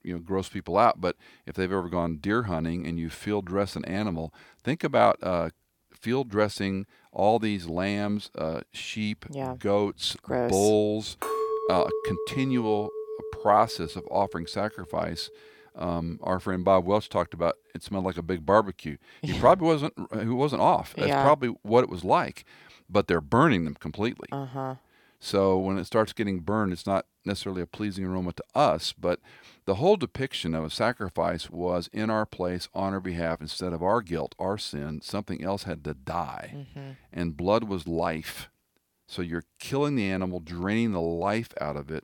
you know gross people out but if they've ever gone deer hunting and you field dress an animal think about uh, Field dressing all these lambs, uh, sheep, yeah. goats, bulls—a uh, continual process of offering sacrifice. Um, our friend Bob Welch talked about. It smelled like a big barbecue. He yeah. probably wasn't. He wasn't off. That's yeah. probably what it was like. But they're burning them completely. Uh huh so when it starts getting burned it's not necessarily a pleasing aroma to us but the whole depiction of a sacrifice was in our place on our behalf instead of our guilt our sin something else had to die mm-hmm. and blood was life so you're killing the animal draining the life out of it